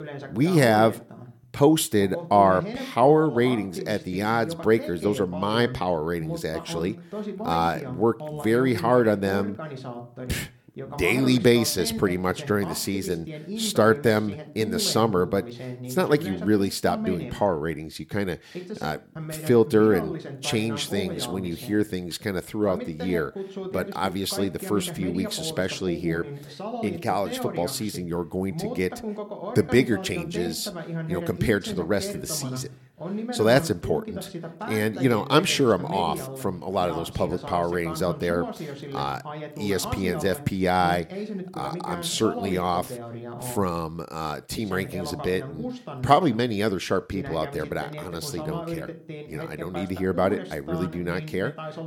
we have posted our power ratings at the odds breakers. Those are my power ratings, actually. Uh, worked very hard on them daily basis pretty much during the season start them in the summer but it's not like you really stop doing power ratings you kind of uh, filter and change things when you hear things kind of throughout the year but obviously the first few weeks especially here in college football season you're going to get the bigger changes you know compared to the rest of the season so that's important and you know i'm sure i'm off from a lot of those public power ratings out there uh ESPN's FPI. Uh, I'm certainly off from uh, team rankings a bit, and probably many other sharp people out there, but I honestly don't care. You know, I don't need to hear about it. I really do not care.